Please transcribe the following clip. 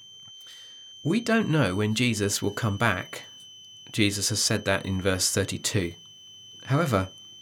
We don't know when Jesus will come back. Jesus has said that in verse 32. However,